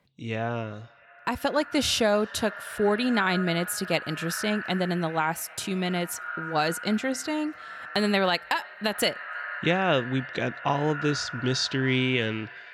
Yeah. I felt like the show took forty nine minutes to get interesting and then in the last two minutes was interesting. And then they were like, uh, oh, that's it. Yeah. We've got all of this mystery and